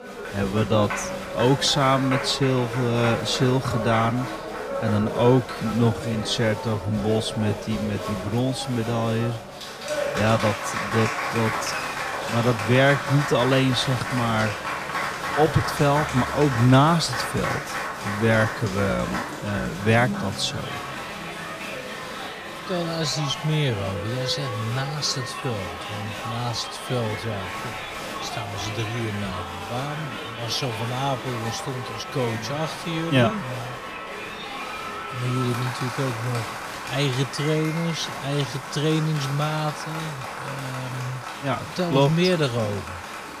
Hebben we dat ook samen met Zil, uh, Zil gedaan. En dan ook nog in bos met die, met die bronzen medailles. Ja, dat, dat, dat, maar dat werkt niet alleen zeg maar, op het veld, maar ook naast het veld werken we, uh, werkt dat zo. Vertel daar nou eens iets meer over. Jij zegt naast het veld. Want naast het veld, ja, goh, je staat met z'n drieën na de baan. Marcel van Apeldoorn stond als coach ja. achter jullie. Ja. En maar jullie hebben natuurlijk ook nog eigen trainers, eigen trainingsmaten. Um, ja, vertel klopt. eens meer erover.